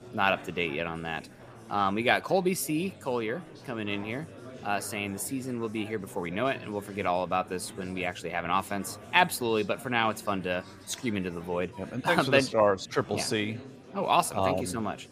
not up to date yet on that. Um We got Colby C. Collier coming in here. Uh, saying the season will be here before we know it, and we'll forget all about this when we actually have an offense. Absolutely, but for now, it's fun to scream into the void. Yep, and thanks uh, ben- for the stars, Triple yeah. C. Oh, awesome. Thank um, you so much.